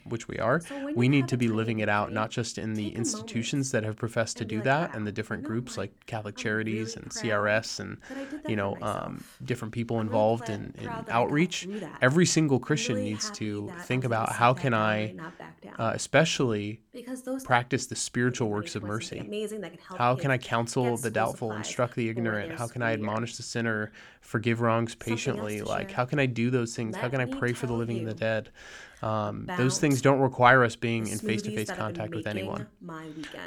which we are we need to be living it out not just in the institutions that have professed to do that and the different groups like catholic charities and crs and you know um, different people involved in, in outreach Every single Christian needs to think about how can I, uh, especially, practice the spiritual works of mercy? How can I counsel the doubtful, instruct the ignorant? How can I admonish the sinner, forgive wrongs patiently? Like, how can I do those things? How can I pray for the living and the dead? Um, those things don't require us being in face to face contact with anyone.